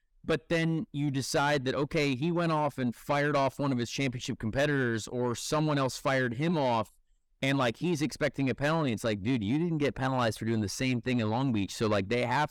But then you decide that, okay, he went off and fired off one of his championship competitors, or someone else fired him off. And like he's expecting a penalty. It's like, dude, you didn't get penalized for doing the same thing in Long Beach. So like they